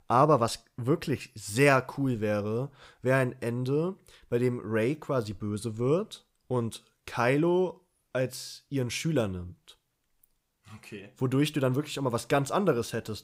Aber was wirklich sehr cool wäre, wäre ein Ende, bei dem Rey quasi böse wird und Kylo als ihren Schüler nimmt. Okay. Wodurch du dann wirklich auch mal was ganz anderes